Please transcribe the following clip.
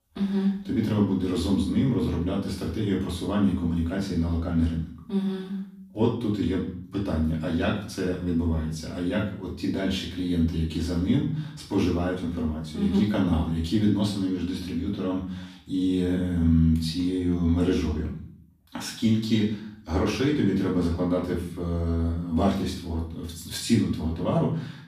uh-huh. тобі треба буде разом з ним розробляти стратегію просування і комунікації на локальний ринок. Uh-huh. От тут є питання: а як це відбувається? А як от ті дальші клієнти, які за ним споживають інформацію? Угу. Які канали, які відносини між дистриб'ютором і цією мережою? Скільки? Грошей тобі треба закладати в вартість твого, в ціну твого товару,